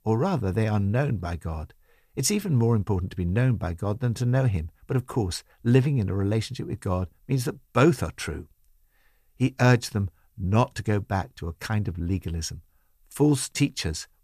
or rather, they are known by God. It's even more important to be known by God than to know him. But of course, living in a relationship with God means that both are true. He urged them not to go back to a kind of legalism. False teachers